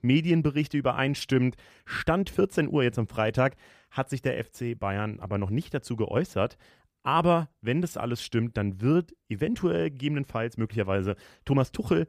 Medienberichte übereinstimmend. Stand 14 Uhr jetzt am Freitag hat sich der FC Bayern aber noch nicht dazu geäußert. Aber wenn das alles stimmt, dann wird eventuell gegebenenfalls möglicherweise Thomas Tuchel